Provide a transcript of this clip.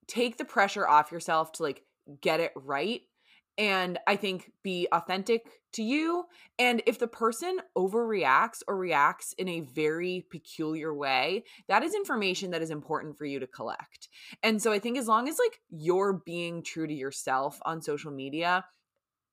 take the pressure off yourself to like get it right. And I think be authentic to you. And if the person overreacts or reacts in a very peculiar way, that is information that is important for you to collect. And so I think as long as like you're being true to yourself on social media,